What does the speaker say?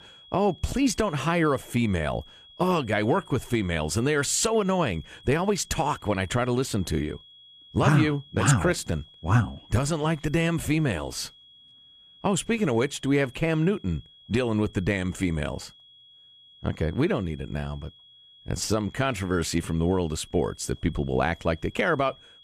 Oh, please don't hire a female. Ugh, I work with females and they are so annoying. They always talk when I try to listen to you. Love wow. you. That's wow. Kristen. Wow. Doesn't like the damn females. Oh, speaking of which, do we have Cam Newton dealing with the damn females? Okay, we don't need it now, but that's some controversy from the world of sports that people will act like they care about